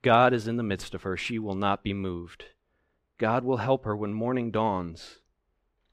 God is in the midst of her. She will not be moved. God will help her when morning dawns.